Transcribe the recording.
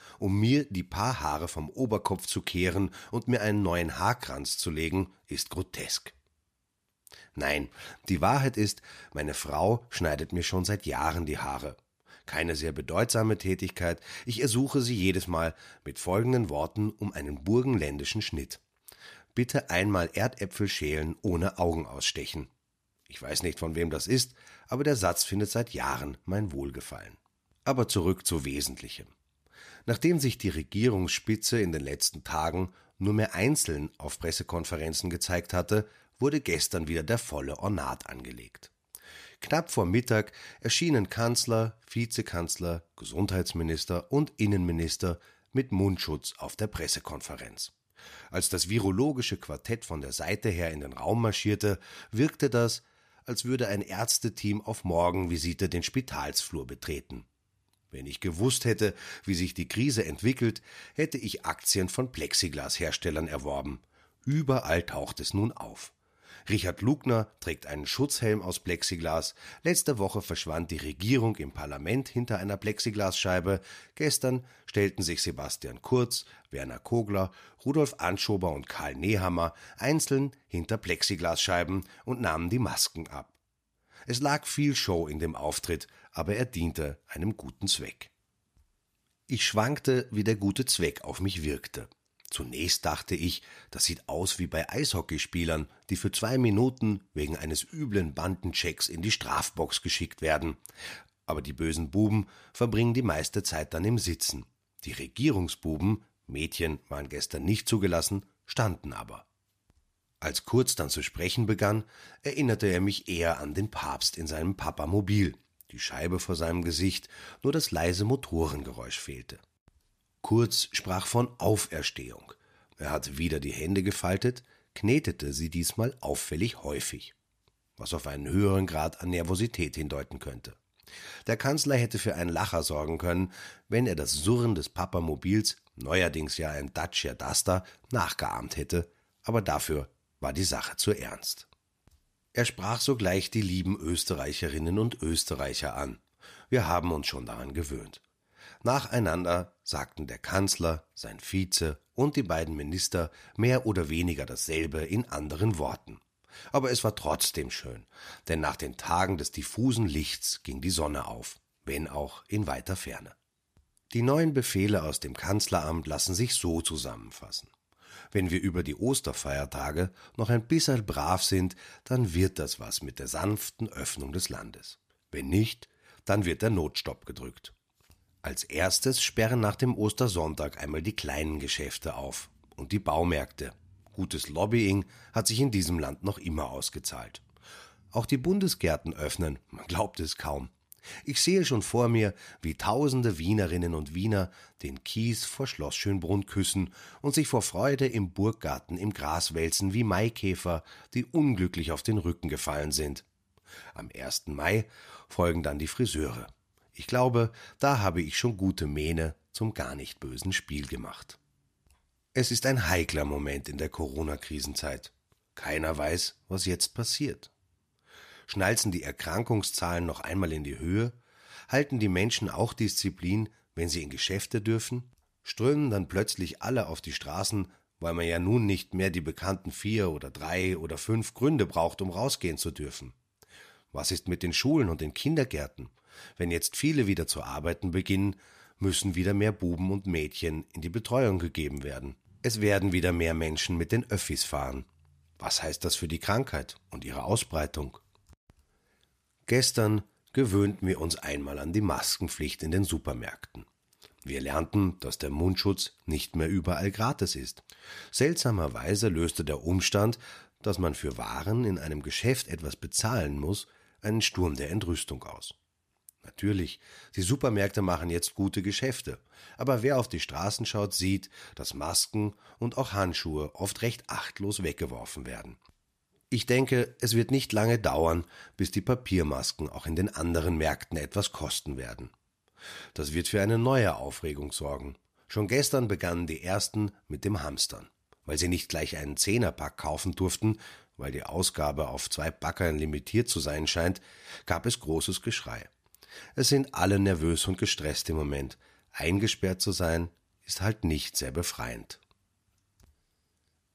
um mir die paar Haare vom Oberkopf zu kehren und mir einen neuen Haarkranz zu legen, ist grotesk. Nein, die Wahrheit ist, meine Frau schneidet mir schon seit Jahren die Haare. Keine sehr bedeutsame Tätigkeit, ich ersuche sie jedes Mal mit folgenden Worten um einen burgenländischen Schnitt. Bitte einmal Erdäpfel schälen, ohne Augen ausstechen. Ich weiß nicht, von wem das ist, aber der Satz findet seit Jahren mein Wohlgefallen. Aber zurück zu Wesentlichem. Nachdem sich die Regierungsspitze in den letzten Tagen nur mehr einzeln auf Pressekonferenzen gezeigt hatte, wurde gestern wieder der volle Ornat angelegt. Knapp vor Mittag erschienen Kanzler, Vizekanzler, Gesundheitsminister und Innenminister mit Mundschutz auf der Pressekonferenz. Als das virologische Quartett von der Seite her in den Raum marschierte, wirkte das, als würde ein ärzteteam auf morgenvisite den spitalsflur betreten wenn ich gewusst hätte wie sich die krise entwickelt hätte ich aktien von plexiglasherstellern erworben überall taucht es nun auf Richard Lugner trägt einen Schutzhelm aus Plexiglas. Letzte Woche verschwand die Regierung im Parlament hinter einer Plexiglasscheibe. Gestern stellten sich Sebastian Kurz, Werner Kogler, Rudolf Anschober und Karl Nehammer einzeln hinter Plexiglasscheiben und nahmen die Masken ab. Es lag viel Show in dem Auftritt, aber er diente einem guten Zweck. Ich schwankte, wie der gute Zweck auf mich wirkte. Zunächst dachte ich, das sieht aus wie bei Eishockeyspielern, die für zwei Minuten wegen eines üblen Bandenchecks in die Strafbox geschickt werden. Aber die bösen Buben verbringen die meiste Zeit dann im Sitzen. Die Regierungsbuben Mädchen waren gestern nicht zugelassen, standen aber. Als Kurz dann zu sprechen begann, erinnerte er mich eher an den Papst in seinem Papamobil, die Scheibe vor seinem Gesicht, nur das leise Motorengeräusch fehlte kurz sprach von Auferstehung. Er hatte wieder die Hände gefaltet, knetete sie diesmal auffällig häufig, was auf einen höheren Grad an Nervosität hindeuten könnte. Der Kanzler hätte für einen Lacher sorgen können, wenn er das Surren des Papamobils, neuerdings ja ein Dacia Duster, nachgeahmt hätte, aber dafür war die Sache zu ernst. Er sprach sogleich die lieben Österreicherinnen und Österreicher an. Wir haben uns schon daran gewöhnt, Nacheinander sagten der Kanzler, sein Vize und die beiden Minister mehr oder weniger dasselbe in anderen Worten. Aber es war trotzdem schön, denn nach den Tagen des diffusen Lichts ging die Sonne auf, wenn auch in weiter Ferne. Die neuen Befehle aus dem Kanzleramt lassen sich so zusammenfassen Wenn wir über die Osterfeiertage noch ein bisschen brav sind, dann wird das was mit der sanften Öffnung des Landes. Wenn nicht, dann wird der Notstopp gedrückt. Als erstes sperren nach dem Ostersonntag einmal die kleinen Geschäfte auf und die Baumärkte. Gutes Lobbying hat sich in diesem Land noch immer ausgezahlt. Auch die Bundesgärten öffnen, man glaubt es kaum. Ich sehe schon vor mir, wie tausende Wienerinnen und Wiener den Kies vor Schloss Schönbrunn küssen und sich vor Freude im Burggarten im Gras wälzen wie Maikäfer, die unglücklich auf den Rücken gefallen sind. Am 1. Mai folgen dann die Friseure. Ich glaube, da habe ich schon gute Mähne zum gar nicht bösen Spiel gemacht. Es ist ein heikler Moment in der Corona Krisenzeit. Keiner weiß, was jetzt passiert. Schnalzen die Erkrankungszahlen noch einmal in die Höhe, halten die Menschen auch Disziplin, wenn sie in Geschäfte dürfen, strömen dann plötzlich alle auf die Straßen, weil man ja nun nicht mehr die bekannten vier oder drei oder fünf Gründe braucht, um rausgehen zu dürfen. Was ist mit den Schulen und den Kindergärten? Wenn jetzt viele wieder zu arbeiten beginnen, müssen wieder mehr Buben und Mädchen in die Betreuung gegeben werden. Es werden wieder mehr Menschen mit den Öffis fahren. Was heißt das für die Krankheit und ihre Ausbreitung? Gestern gewöhnten wir uns einmal an die Maskenpflicht in den Supermärkten. Wir lernten, dass der Mundschutz nicht mehr überall gratis ist. Seltsamerweise löste der Umstand, dass man für Waren in einem Geschäft etwas bezahlen muss, einen Sturm der Entrüstung aus. Natürlich, die Supermärkte machen jetzt gute Geschäfte, aber wer auf die Straßen schaut, sieht, dass Masken und auch Handschuhe oft recht achtlos weggeworfen werden. Ich denke, es wird nicht lange dauern, bis die Papiermasken auch in den anderen Märkten etwas kosten werden. Das wird für eine neue Aufregung sorgen. Schon gestern begannen die ersten mit dem Hamstern. Weil sie nicht gleich einen Zehnerpack kaufen durften, weil die Ausgabe auf zwei Backern limitiert zu sein scheint, gab es großes Geschrei. Es sind alle nervös und gestresst im Moment. Eingesperrt zu sein, ist halt nicht sehr befreiend.